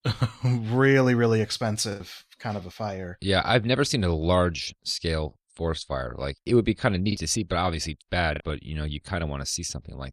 really really expensive kind of a fire yeah i've never seen a large scale forest fire like it would be kind of neat to see but obviously bad but you know you kind of want to see something